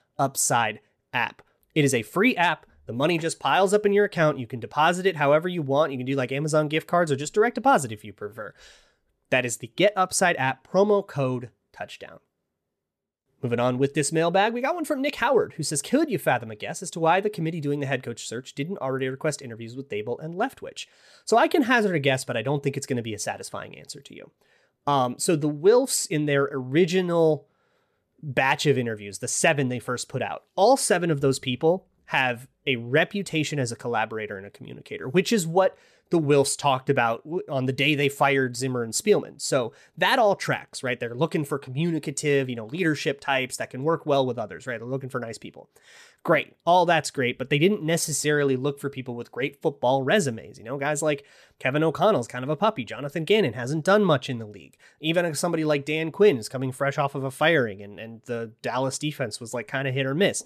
upside app it is a free app the money just piles up in your account. You can deposit it however you want. You can do like Amazon gift cards or just direct deposit if you prefer. That is the get upside app promo code touchdown. Moving on with this mailbag, we got one from Nick Howard who says, Could you fathom a guess as to why the committee doing the head coach search didn't already request interviews with Dable and Leftwich? So I can hazard a guess, but I don't think it's going to be a satisfying answer to you. Um, so the Wilfs in their original batch of interviews, the seven they first put out, all seven of those people have a reputation as a collaborator and a communicator, which is what the Wils talked about on the day they fired Zimmer and Spielman. So that all tracks, right? They're looking for communicative, you know, leadership types that can work well with others, right? They're looking for nice people. Great. All that's great, but they didn't necessarily look for people with great football resumes. You know, guys like Kevin O'Connell's kind of a puppy. Jonathan Gannon hasn't done much in the league. Even if somebody like Dan Quinn is coming fresh off of a firing and, and the Dallas defense was like kind of hit or miss.